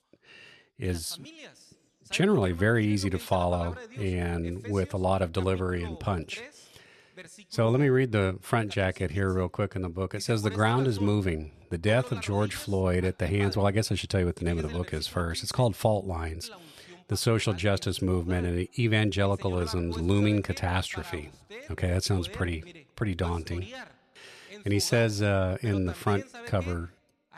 is generally very easy to follow and with a lot of delivery and punch so let me read the front jacket here real quick in the book it says the ground is moving the death of george floyd at the hands well i guess i should tell you what the name of the book is first it's called fault lines the social justice movement and evangelicalism's looming catastrophe okay that sounds pretty pretty daunting and he says uh in the front cover